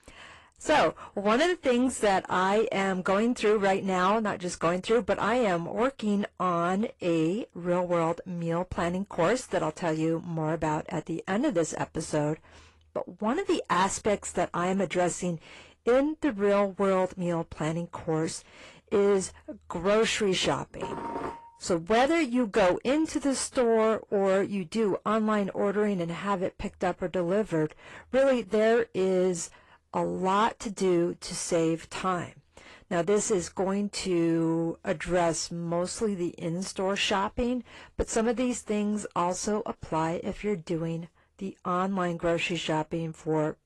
So, one of the things that I am going through right now, not just going through, but I am working on a real world meal planning course that I'll tell you more about at the end of this episode. But one of the aspects that I am addressing in the real world meal planning course is grocery shopping. So, whether you go into the store or you do online ordering and have it picked up or delivered, really there is a lot to do to save time. Now, this is going to address mostly the in-store shopping, but some of these things also apply if you're doing the online grocery shopping for